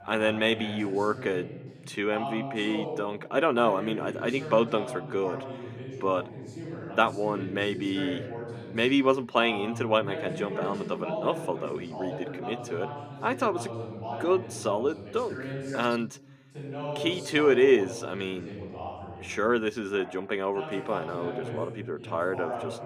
and then maybe you work a two mvp dunk i don't know i mean i, I think both dunks were good but that one maybe maybe he wasn't playing into the white man can't jump element of it enough although he really did commit to it i thought it was a good solid dunk yes. and key to it is i mean Sure, this is a jumping over people. I know there's a lot of people who are tired of just